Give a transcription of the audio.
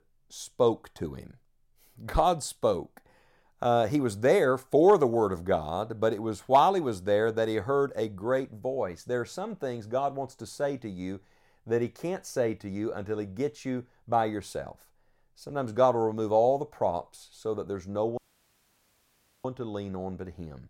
Spoke to him. God spoke. Uh, he was there for the Word of God, but it was while He was there that He heard a great voice. There are some things God wants to say to you that He can't say to you until He gets you by yourself. Sometimes God will remove all the props so that there's no one to lean on but Him.